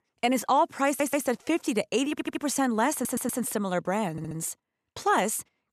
And it's all priced at 50 to 80% less than similar brands. Plus,